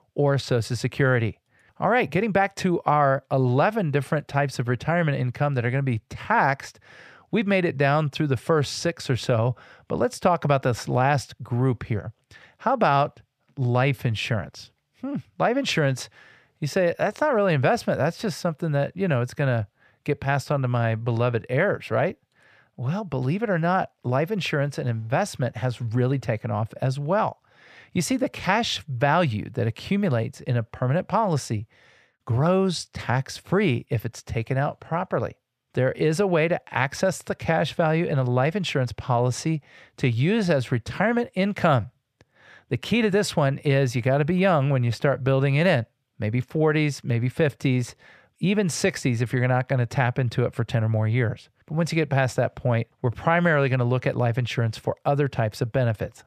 or Social Security. All right, getting back to our 11 different types of retirement income that are going to be taxed, we've made it down through the first six or so, but let's talk about this last group here. How about life insurance? Hmm. Life insurance, you say, that's not really investment. That's just something that, you know, it's going to get passed on to my beloved heirs, right? Well, believe it or not, life insurance and investment has really taken off as well. You see, the cash value that accumulates in a permanent policy grows tax free if it's taken out properly. There is a way to access the cash value in a life insurance policy to use as retirement income. The key to this one is you got to be young when you start building it in, maybe 40s, maybe 50s, even 60s if you're not going to tap into it for 10 or more years. But once you get past that point, we're primarily going to look at life insurance for other types of benefits,